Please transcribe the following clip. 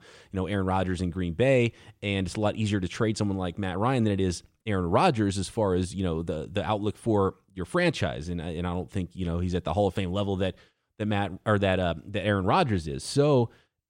you know Aaron Rodgers in Green Bay, and it's a lot easier to trade someone like Matt Ryan than it is Aaron Rodgers, as far as you know the the outlook for your franchise, and and I don't think you know he's at the Hall of Fame level that that Matt or that uh that Aaron Rodgers is, so.